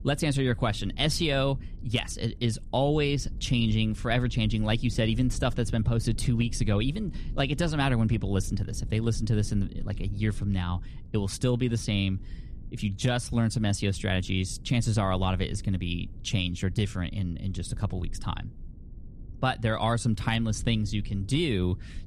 Let's answer your question. SEO, yes, it is always changing, forever changing. Like you said, even stuff that's been posted two weeks ago, even like it doesn't matter when people listen to this. If they listen to this in like a year from now, it will still be the same. If you just learn some SEO strategies, chances are a lot of it is going to be changed or different in, in just a couple weeks' time but there are some timeless things you can do